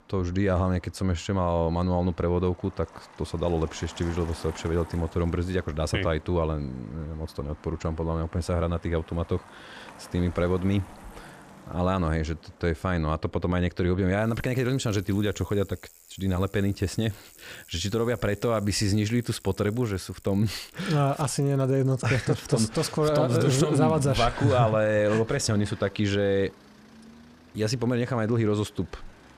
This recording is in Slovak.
to vždy a hlavne keď som ešte mal manuálnu prevodovku, tak to sa dalo lepšie ešte vyžiť, lebo sa lepšie vedel tým motorom brzdiť, akože dá okay. sa to aj tu, ale moc to neodporúčam, podľa mňa úplne sa hrať na tých automatoch s tými prevodmi, ale áno, hej, že to, to je fajn. A to potom aj niektorí objem. Ja napríklad niekedy rozmýšľam, že tí ľudia, čo chodia, tak vždy nalepení tesne. Že či to robia preto, aby si znižili tú spotrebu, že sú v tom... No, asi nie na d to, to, to, to skôr v tom, v tom, zavadzaš. V baku, ale lebo presne, oni sú takí, že ja si pomerne nechám aj dlhý rozostup